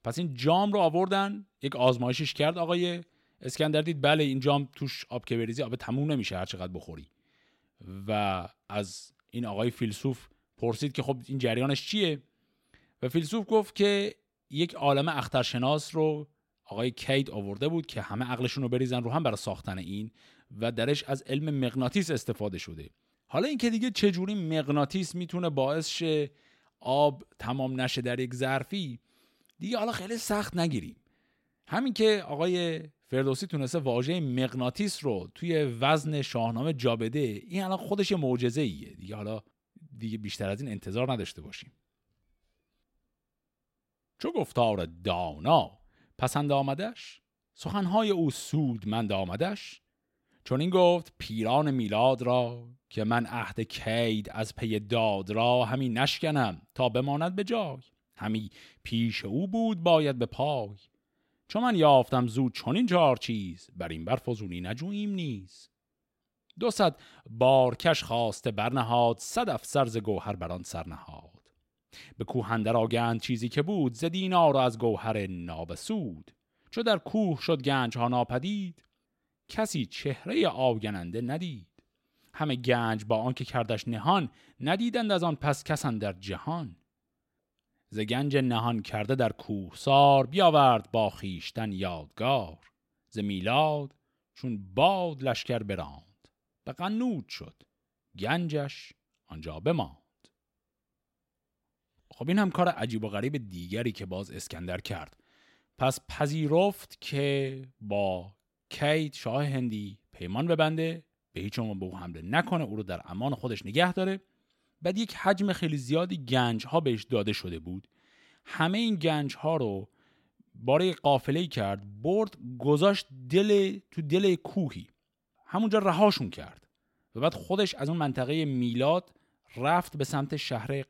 پس این جام رو آوردن یک آزمایشش کرد آقای اسکندر دید بله این جام توش آب که بریزی آب تموم نمیشه هر چقدر بخوری و از این آقای فیلسوف پرسید که خب این جریانش چیه و فیلسوف گفت که یک عالم اخترشناس رو آقای کید آورده بود که همه عقلشون رو بریزن رو هم برای ساختن این و درش از علم مغناطیس استفاده شده حالا اینکه دیگه چه جوری مغناطیس میتونه باعث شه آب تمام نشه در یک ظرفی دیگه حالا خیلی سخت نگیریم همین که آقای فردوسی تونسته واژه مغناطیس رو توی وزن شاهنامه جا بده این الان خودش یه معجزه ایه دیگه حالا دیگه بیشتر از این انتظار نداشته باشیم چو گفتار دانا پسند آمدش سخنهای او سود مند آمدش چون این گفت پیران میلاد را که من عهد کید از پی داد را همی نشکنم تا بماند به جای همی پیش او بود باید به پای چون من یافتم زود چون این جار چیز بر این برفزونی نجویم نیست دو صد بارکش خواسته برنهاد صد افسرز گوهر بران سرنهاد به کوهنده آگند چیزی که بود زدینا را از گوهر نابسود چو در کوه شد گنج ها ناپدید کسی چهره آگننده ندید همه گنج با آنکه کردش نهان ندیدند از آن پس کسان در جهان ز گنج نهان کرده در کوه سار بیاورد با خیشتن یادگار ز میلاد چون باد لشکر براند به قنود شد گنجش آنجا ما خب این هم کار عجیب و غریب دیگری که باز اسکندر کرد پس پذیرفت که با کیت شاه هندی پیمان ببنده به هیچ اما به او حمله نکنه او رو در امان خودش نگه داره بعد یک حجم خیلی زیادی گنج ها بهش داده شده بود همه این گنج ها رو باره قافله کرد برد گذاشت دل تو دل کوهی همونجا رهاشون کرد و بعد خودش از اون منطقه میلاد رفت به سمت شهر